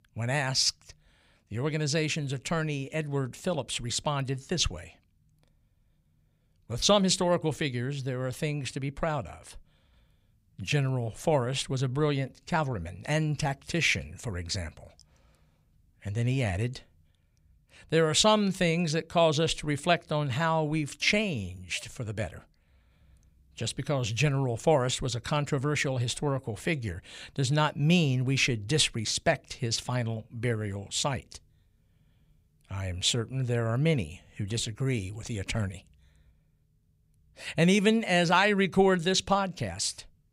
When asked, the organization's attorney, Edward Phillips, responded this way With some historical figures, there are things to be proud of. General Forrest was a brilliant cavalryman and tactician, for example. And then he added, There are some things that cause us to reflect on how we've changed for the better. Just because General Forrest was a controversial historical figure does not mean we should disrespect his final burial site. I am certain there are many who disagree with the attorney. And even as I record this podcast,